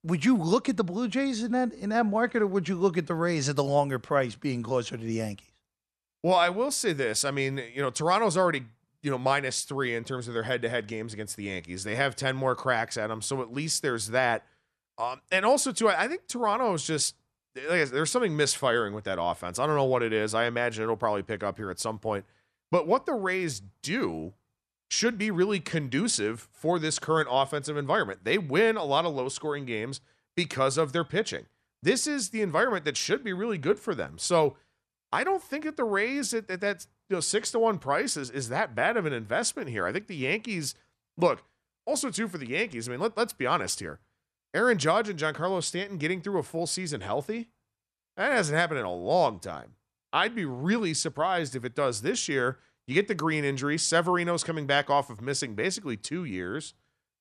would you look at the blue jays in that in that market or would you look at the rays at the longer price being closer to the yankees well i will say this i mean you know toronto's already you know minus three in terms of their head-to-head games against the yankees they have 10 more cracks at them so at least there's that um and also too i, I think toronto's just there's something misfiring with that offense. I don't know what it is. I imagine it'll probably pick up here at some point. But what the Rays do should be really conducive for this current offensive environment. They win a lot of low-scoring games because of their pitching. This is the environment that should be really good for them. So I don't think that the Rays at that, that, that you know, six-to-one price is is that bad of an investment here. I think the Yankees look also too for the Yankees. I mean, let, let's be honest here. Aaron Judge and Giancarlo Stanton getting through a full season healthy? That hasn't happened in a long time. I'd be really surprised if it does this year. You get the Green Injury, Severino's coming back off of missing basically 2 years.